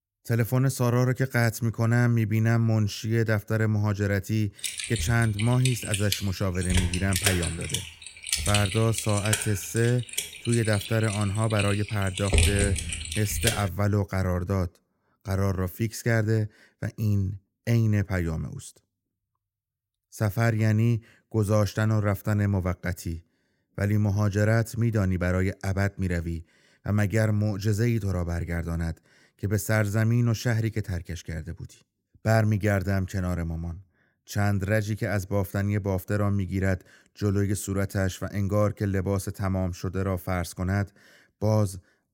تلفن سارا رو که قطع میکنم میبینم منشی دفتر مهاجرتی که چند ماهی است ازش مشاوره میگیرم پیام داده. فردا ساعت سه توی دفتر آنها برای پرداخت قسط اول و قرارداد قرار را قرار فیکس کرده و این عین پیام اوست. سفر یعنی گذاشتن و رفتن موقتی ولی مهاجرت میدانی برای ابد میروی و مگر معجزه ای تو را برگرداند که به سرزمین و شهری که ترکش کرده بودی برمیگردم کنار مامان چند رجی که از بافتنی بافته را میگیرد جلوی صورتش و انگار که لباس تمام شده را فرض کند باز